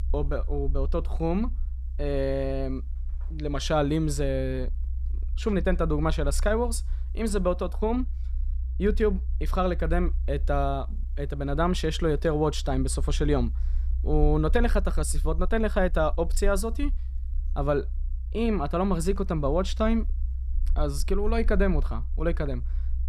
בא- באותו תחום למשל אם זה שוב ניתן את הדוגמה של הסקי וורס אם זה באותו תחום, יוטיוב יבחר לקדם את, ה, את הבן אדם שיש לו יותר Watch טיים בסופו של יום. הוא נותן לך את החשיפות, נותן לך את האופציה הזאתי, אבל אם אתה לא מחזיק אותם ב טיים, אז כאילו הוא לא יקדם אותך, הוא לא יקדם.